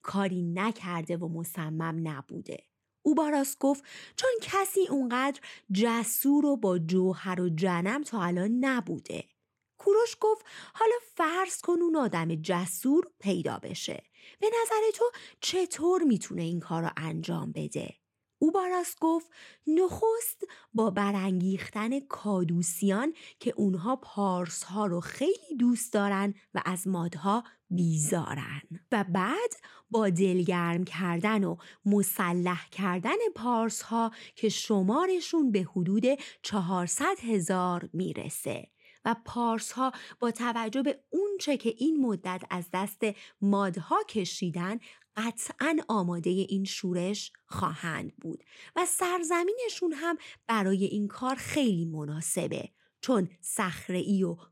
کاری نکرده و مسمم نبوده؟ اوباراس گفت چون کسی اونقدر جسور و با جوهر و جنم تا الان نبوده. کوروش گفت حالا فرض کن اون آدم جسور پیدا بشه. به نظر تو چطور میتونه این کار را انجام بده؟ او با گفت نخست با برانگیختن کادوسیان که اونها پارس ها رو خیلی دوست دارن و از مادها بیزارن و بعد با دلگرم کردن و مسلح کردن پارس ها که شمارشون به حدود 400 هزار میرسه و پارس ها با توجه به اون چه که این مدت از دست مادها کشیدن قطعا آماده این شورش خواهند بود و سرزمینشون هم برای این کار خیلی مناسبه چون صخره و